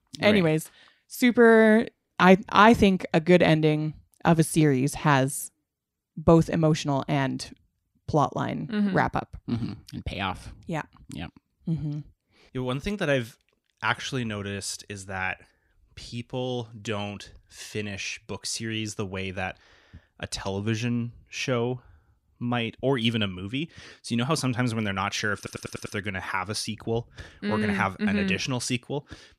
anyways super i i think a good ending of a series has both emotional and plot line mm-hmm. wrap up mm-hmm. and pay off yeah yeah. Mm-hmm. yeah one thing that I've actually noticed is that people don't finish book series the way that a television show might or even a movie. So you know how sometimes when they're not sure if they're gonna have a sequel or mm, gonna have mm-hmm. an additional sequel,